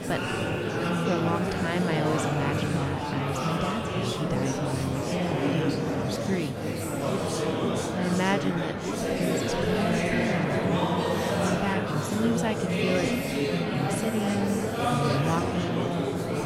but for a long time, I always imagined that as my dad's hand. He died when I was really young, when I was three. And I imagined that there was this warm hand on my back. And sometimes I could feel it when I'm sitting or when I'm walking.